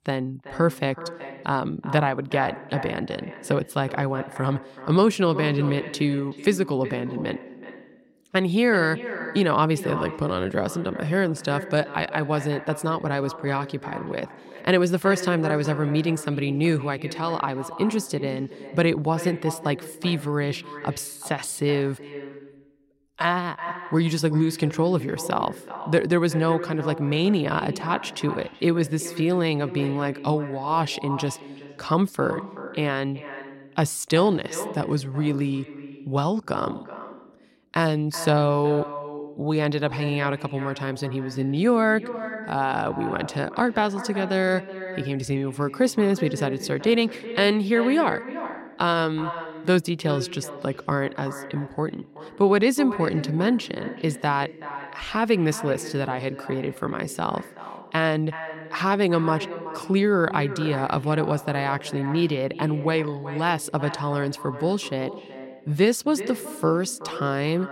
than perfect, um, that I would get abandoned. So it's like, I went from emotional abandonment to physical abandonment and here, you know, obviously I'd like put on a dress and done my hair and stuff, but I, I wasn't, that's not what I was preoccupied with. And it was the first time that I was ever meeting somebody new who I could tell I was interested in, but it wasn't this like feverish, obsessive, ah, where you just like lose control of yourself. There, there was no kind of like mania attached to it. It was this feeling of being like a wash in just comfort and a stillness that was really welcome. And so we ended up hanging out a couple more times when he was in New York. Uh, we went to Art Basel together. He came to see me before Christmas. We decided to start dating and here we are. Um, those details just like aren't as important. But what is important to mention is that Having this list that I had created for myself and having a much clearer idea of what it was that I actually needed and way less of a tolerance for bullshit, this was the first time